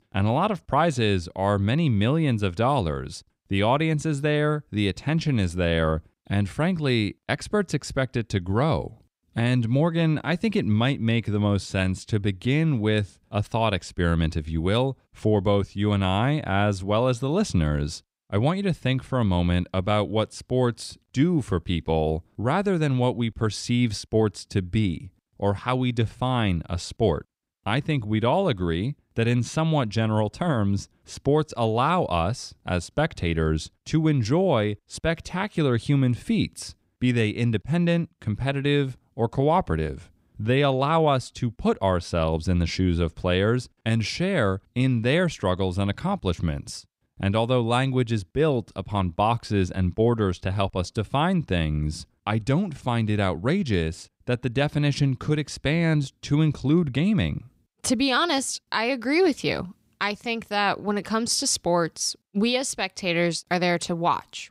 and a lot of prizes are many millions of dollars. The audience is there, the attention is there, and frankly, experts expect it to grow. And, Morgan, I think it might make the most sense to begin with a thought experiment, if you will, for both you and I, as well as the listeners. I want you to think for a moment about what sports do for people, rather than what we perceive sports to be, or how we define a sport. I think we'd all agree that, in somewhat general terms, sports allow us, as spectators, to enjoy spectacular human feats, be they independent, competitive, or cooperative. They allow us to put ourselves in the shoes of players and share in their struggles and accomplishments. And although language is built upon boxes and borders to help us define things, I don't find it outrageous that the definition could expand to include gaming. To be honest, I agree with you. I think that when it comes to sports, we as spectators are there to watch.